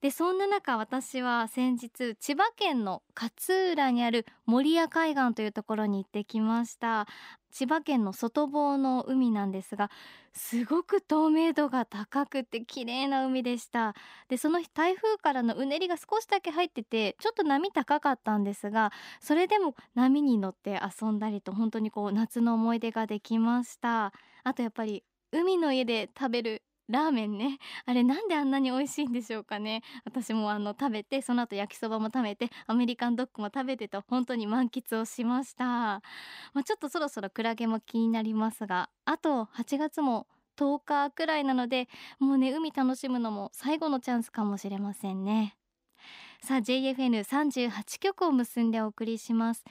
でそんな中私は先日千葉県の勝浦にある守谷海岸というところに行ってきました千葉県の外房の海なんですがすごく透明度が高くて綺麗な海でしたでその日台風からのうねりが少しだけ入っててちょっと波高かったんですがそれでも波に乗って遊んだりと本当にこう夏の思い出ができましたあとやっぱり海の家で食べるラーメンねあれなんであんなに美味しいんでしょうかね私もあの食べてその後焼きそばも食べてアメリカンドッグも食べてと本当に満喫をしましたまあ、ちょっとそろそろクラゲも気になりますがあと8月も10日くらいなのでもうね海楽しむのも最後のチャンスかもしれませんねさあ JFN38 曲を結んでお送りします